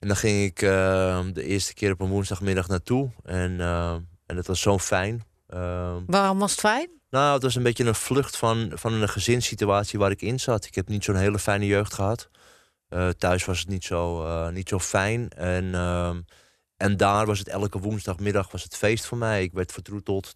En dan ging ik uh, de eerste keer op een woensdagmiddag naartoe. En dat uh, en was zo fijn. Uh, Waarom was het fijn? Nou, het was een beetje een vlucht van, van een gezinssituatie waar ik in zat. Ik heb niet zo'n hele fijne jeugd gehad. Uh, thuis was het niet zo, uh, niet zo fijn. En, uh, en daar was het elke woensdagmiddag was het feest voor mij. Ik werd vertroeteld